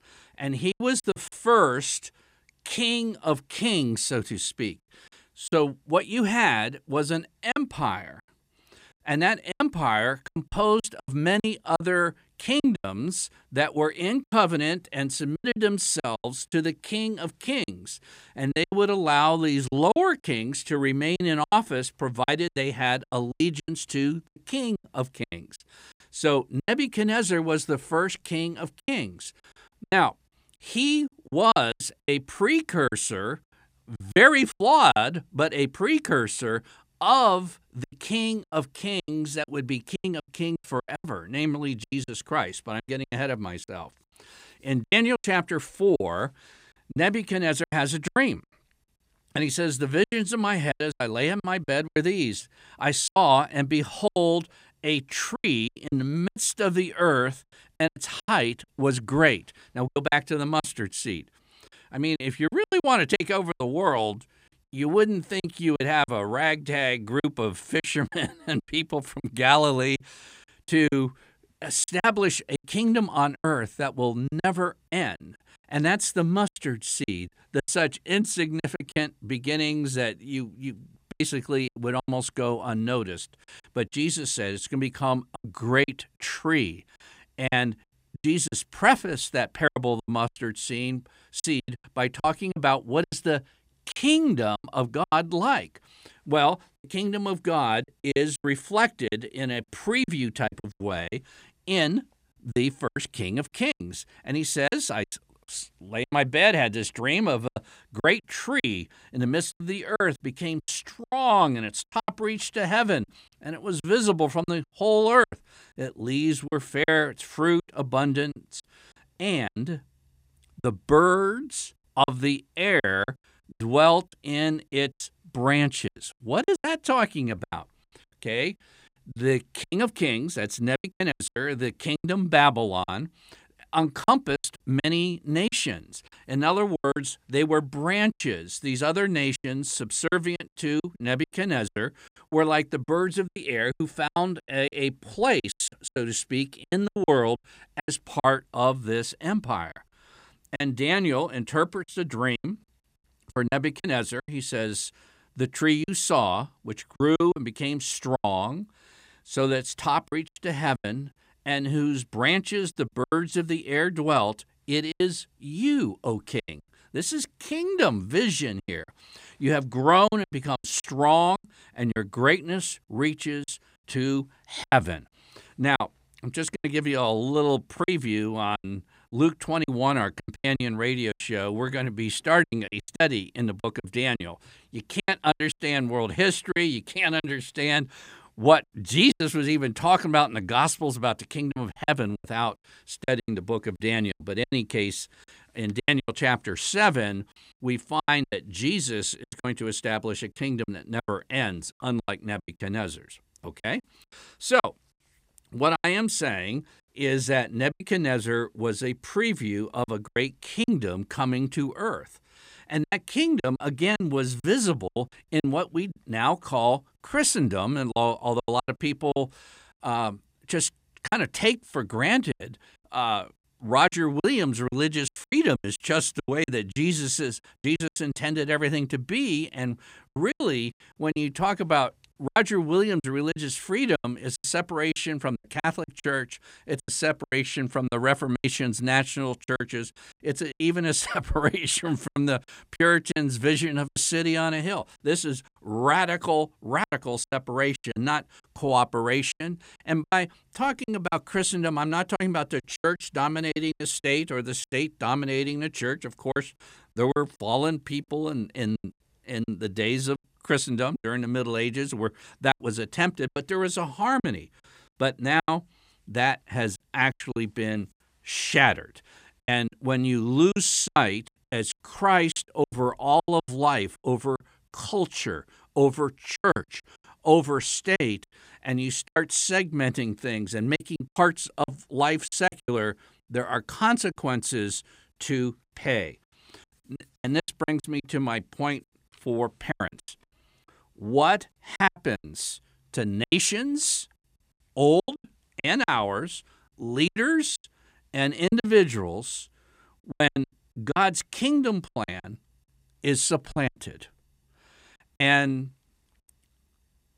and he was the first king of kings, so to speak. So, what you had was an empire, and that empire composed of many other kingdoms that were in covenant and submitted themselves to the King of Kings. And they would allow these lower kings to remain in office provided they had allegiance to the King of Kings. So, Nebuchadnezzar was the first King of Kings. Now, he was a precursor. Very flawed, but a precursor of the king of kings that would be king of kings forever, namely Jesus Christ. But I'm getting ahead of myself. In Daniel chapter 4, Nebuchadnezzar has a dream. And he says, The visions of my head as I lay in my bed were these I saw and behold a tree in the midst of the earth, and its height was great. Now we'll go back to the mustard seed. I mean if you really want to take over the world you wouldn't think you would have a ragtag group of fishermen and people from Galilee to establish a kingdom on earth that will never end and that's the mustard seed the such insignificant beginnings that you you basically would almost go unnoticed but Jesus said it's going to become a great tree and Jesus prefaced that parable of the mustard seed seed by talking about what is the kingdom of God like. Well, the kingdom of God is reflected in a preview type of way in the first king of kings. And he says, I lay in my bed had this dream of a great tree in the midst of the earth became strong and its top reached to heaven and it was visible from the whole earth. Its leaves were fair, its fruit abundance and the birds of the air dwelt in its branches. What is that talking about? Okay, the king of kings, that's Nebuchadnezzar, the kingdom Babylon, encompassed many nations. In other words, they were branches. These other nations, subservient to Nebuchadnezzar, were like the birds of the air who found a, a place, so to speak, in the world as part of this empire. And Daniel interprets the dream for Nebuchadnezzar. He says, The tree you saw, which grew and became strong, so that its top reached to heaven, and whose branches the birds of the air dwelt, it is you, O king. This is kingdom vision here. You have grown and become strong, and your greatness reaches to heaven. Now, I'm just going to give you a little preview on. Luke 21 our companion radio show we're going to be starting a study in the book of Daniel. You can't understand world history, you can't understand what Jesus was even talking about in the gospels about the kingdom of heaven without studying the book of Daniel. But in any case in Daniel chapter 7 we find that Jesus is going to establish a kingdom that never ends unlike Nebuchadnezzar's, okay? So, what I am saying Is that Nebuchadnezzar was a preview of a great kingdom coming to earth, and that kingdom again was visible in what we now call Christendom. And although a lot of people uh, just kind of take for granted, uh, Roger Williams' religious freedom is just the way that Jesus Jesus intended everything to be. And really, when you talk about roger williams' religious freedom is a separation from the catholic church it's a separation from the reformation's national churches it's even a separation from the puritans' vision of a city on a hill this is radical radical separation not cooperation and by talking about christendom i'm not talking about the church dominating the state or the state dominating the church of course there were fallen people in, in, in the days of Christendom during the Middle Ages, where that was attempted, but there was a harmony. But now that has actually been shattered. And when you lose sight as Christ over all of life, over culture, over church, over state, and you start segmenting things and making parts of life secular, there are consequences to pay. And this brings me to my point for parents. What happens to nations, old and ours, leaders and individuals, when God's kingdom plan is supplanted? And